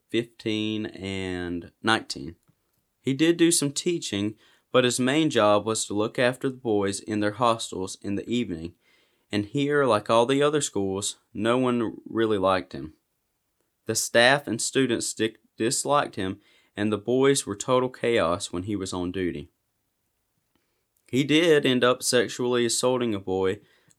15 and 19. He did do some teaching, but his main job was to look after the boys in their hostels in the evening, and here, like all the other schools, no one really liked him. The staff and students dis- disliked him, and the boys were total chaos when he was on duty. He did end up sexually assaulting a boy